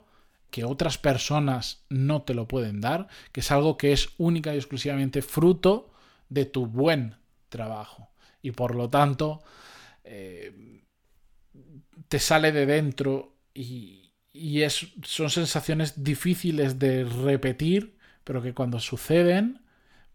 que otras personas no te lo pueden dar, que es algo que es única y exclusivamente fruto de tu buen trabajo y por lo tanto eh, te sale de dentro y, y es son sensaciones difíciles de repetir pero que cuando suceden